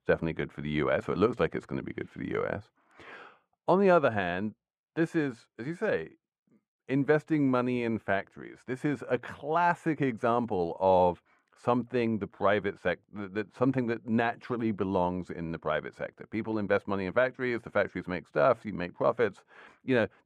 definitely good for the US. Or it looks like it's going to be good for the US. On the other hand, this is as you say investing money in factories. This is a classic example of something the private sector that, that something that naturally belongs in the private sector. People invest money in factories, the factories make stuff, you make profits. You know,